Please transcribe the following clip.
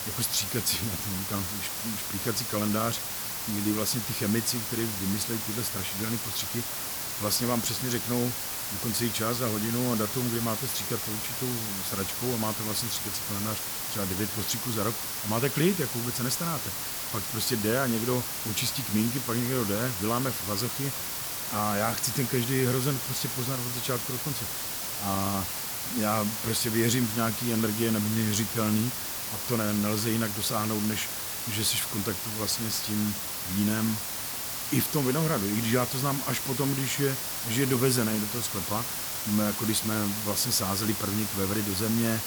jako stříkací, já tomu říkám, šplíkací kalendář, kdy vlastně ty chemici, kteří vymyslejí tyhle strašidelné postříky, vlastně vám přesně řeknou dokonce i čas za hodinu a datum, kdy máte stříkat tou určitou sračkou a máte vlastně stříkací kalendář třeba devět postříků za rok a máte klid, jak vůbec se nestanáte. Pak prostě jde a někdo očistí kmínky, pak někdo jde, vyláme fazochy a já chci ten každý hrozen prostě poznat od začátku do konce. A já prostě věřím v nějaký energie neměřitelný a to ne, nelze jinak dosáhnout, než že jsi v kontaktu vlastně s tím vínem i v tom vinohradu, i když já to znám až potom, když je, když je dovezený do toho sklepa, jako když jsme vlastně sázeli první kvevery do země,